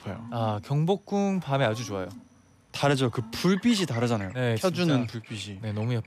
아 경복궁 밤에 아주 좋아요. 다르죠 그 불빛이 다르잖아요. 네, 켜주는 진짜. 불빛이. 네 너무